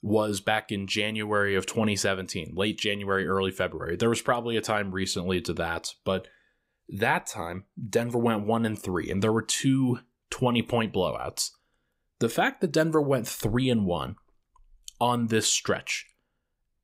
Was back in January of 2017, late January, early February. There was probably a time recently to that, but that time Denver went one and three, and there were two 20 point blowouts. The fact that Denver went three and one on this stretch,